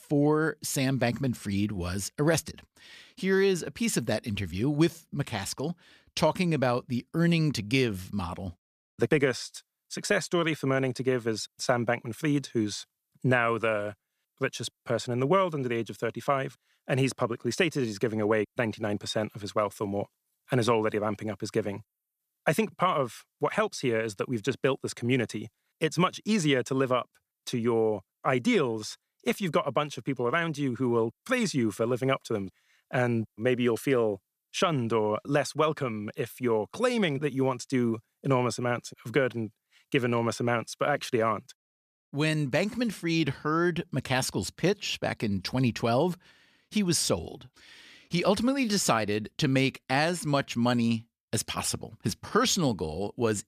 Sam Bankman-Fried was arrested. Here is a piece of that interview with McCaskill talking about the earning to give model. The biggest success story from earning to give is Sam Bankman-Fried, who's now the Richest person in the world under the age of 35. And he's publicly stated he's giving away 99% of his wealth or more and is already ramping up his giving. I think part of what helps here is that we've just built this community. It's much easier to live up to your ideals if you've got a bunch of people around you who will praise you for living up to them. And maybe you'll feel shunned or less welcome if you're claiming that you want to do enormous amounts of good and give enormous amounts, but actually aren't when bankman freed heard mccaskill's pitch back in 2012 he was sold he ultimately decided to make as much money as possible his personal goal was